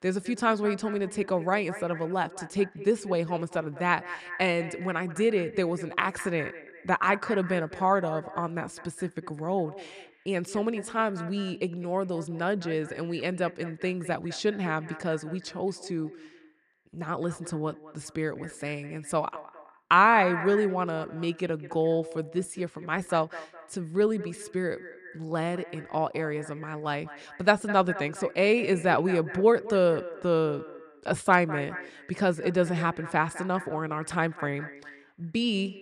there's a few times where He told me to take a right instead of a left, to take this way home instead of that. And when I did it, there was an accident that I could have been a part of on that specific road and so many times we ignore those nudges and we end up in things that we shouldn't have because we chose to not listen to what the spirit was saying. And so I really want to make it a goal for this year for myself to really be spirit led in all areas of my life. But that's another thing. So A is that we abort the the assignment because it doesn't happen fast enough or in our time frame. B,